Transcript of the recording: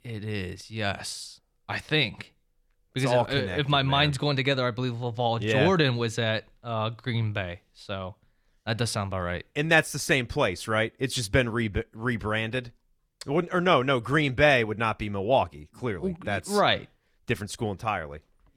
it is yes i think because all if my man. mind's going together, I believe LaValle Jordan yeah. was at uh, Green Bay, so that does sound about right. And that's the same place, right? It's just been re- rebranded. Or no, no, Green Bay would not be Milwaukee, clearly. That's right. A different school entirely.